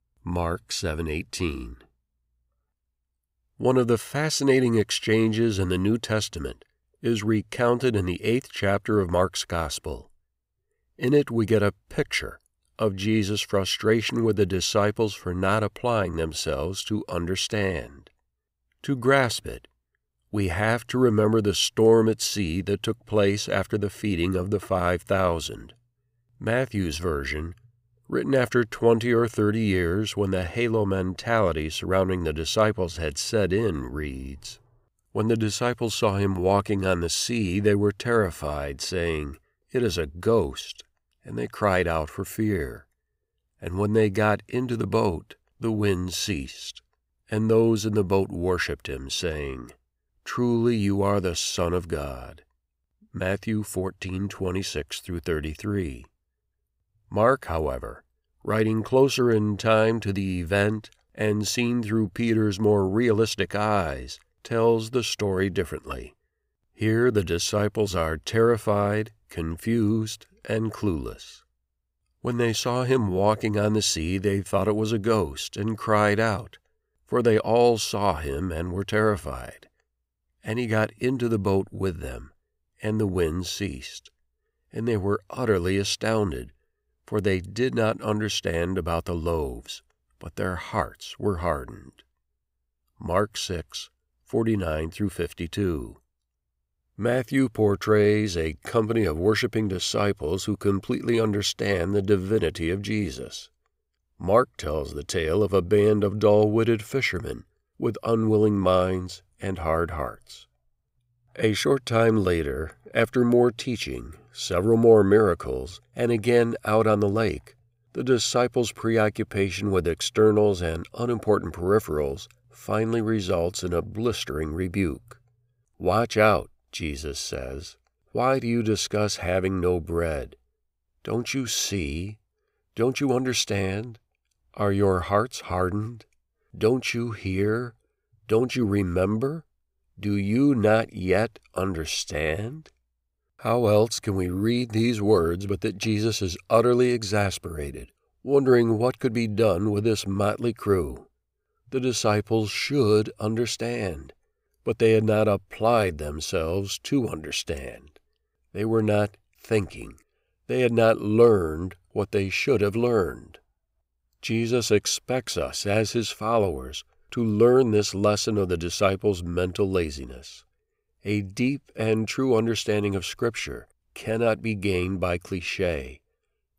mark seven eighteen. One of the fascinating exchanges in the New Testament is recounted in the eighth chapter of Mark's Gospel. In it, we get a picture of Jesus' frustration with the disciples for not applying themselves to understand. To grasp it, we have to remember the storm at sea that took place after the feeding of the five thousand. Matthew's version written after 20 or 30 years when the halo mentality surrounding the disciples had set in reads when the disciples saw him walking on the sea they were terrified saying it is a ghost and they cried out for fear and when they got into the boat the wind ceased and those in the boat worshiped him saying truly you are the son of god matthew 14:26 through 33 Mark, however, writing closer in time to the event and seen through Peter's more realistic eyes, tells the story differently. Here the disciples are terrified, confused, and clueless. When they saw him walking on the sea, they thought it was a ghost and cried out, for they all saw him and were terrified. And he got into the boat with them, and the wind ceased. And they were utterly astounded for they did not understand about the loaves but their hearts were hardened mark 49-52 matthew portrays a company of worshipping disciples who completely understand the divinity of jesus mark tells the tale of a band of dull witted fishermen with unwilling minds and hard hearts. A short time later, after more teaching, several more miracles, and again out on the lake, the disciple's preoccupation with externals and unimportant peripherals finally results in a blistering rebuke. Watch out, Jesus says. Why do you discuss having no bread? Don't you see? Don't you understand? Are your hearts hardened? Don't you hear? Don't you remember? Do you not yet understand? How else can we read these words but that Jesus is utterly exasperated, wondering what could be done with this motley crew? The disciples should understand, but they had not applied themselves to understand. They were not thinking. They had not learned what they should have learned. Jesus expects us as his followers, to learn this lesson of the disciples' mental laziness a deep and true understanding of scripture cannot be gained by cliché